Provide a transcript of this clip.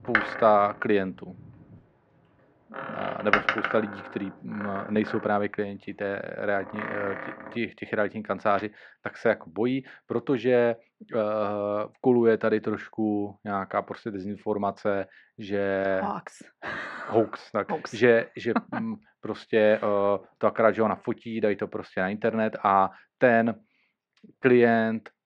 klientů nebo spousta lidí, kteří nejsou právě klienti té reální, těch, těch realitních kancáří, tak se jako bojí, protože e, koluje tady trošku nějaká prostě dezinformace, že, hox. Hox, tak, hox. že, že prostě e, to akorát, že ona fotí, dají to prostě na internet a ten klient